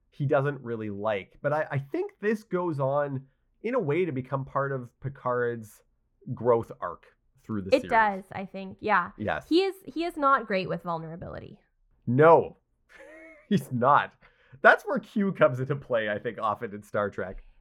he doesn't really like. But I, I think this goes on in a way to become part of Picard's growth arc through the it series. It does, I think. Yeah. Yes. He is. He is not great with vulnerability. No, he's not. That's where Q comes into play. I think often in Star Trek.